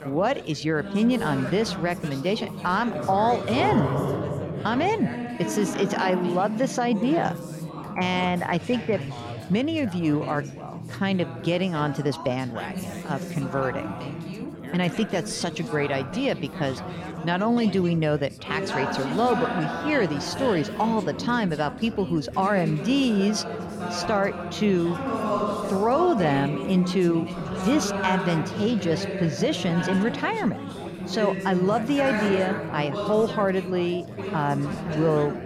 What is your opinion on this recommendation? I'm all in. I'm in. It's this, it's, I love this idea. And I think that many of you are kind of getting onto this bandwagon of converting. And I think that's such a great idea because not only do we know that tax rates are low, but we hear these stories all the time about people whose RMDs start to throw them into disadvantageous positions in retirement. So I love the idea. I wholeheartedly. Um, Will